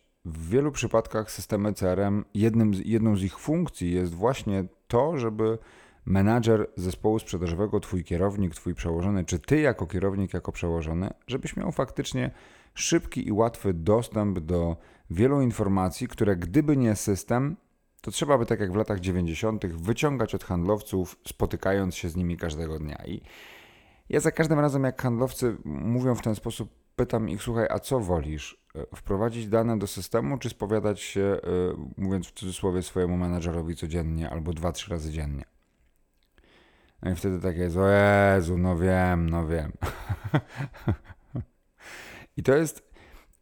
W wielu przypadkach systemy CRM jednym, jedną z ich funkcji jest właśnie to, żeby Menadżer zespołu sprzedażowego, twój kierownik, twój przełożony, czy Ty jako kierownik jako przełożony, żebyś miał faktycznie szybki i łatwy dostęp do wielu informacji, które gdyby nie system, to trzeba by tak jak w latach 90. wyciągać od handlowców, spotykając się z nimi każdego dnia. I ja za każdym razem, jak handlowcy mówią w ten sposób, pytam ich słuchaj, a co wolisz? Wprowadzić dane do systemu, czy spowiadać się, mówiąc w cudzysłowie swojemu menadżerowi codziennie albo dwa-trzy razy dziennie? i wtedy tak jest, o Jezu, no wiem, no wiem. I to, jest,